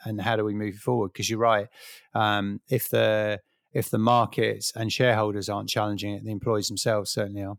and how do we move forward?" Because you're right, um, if the if the markets and shareholders aren't challenging it, the employees themselves certainly are.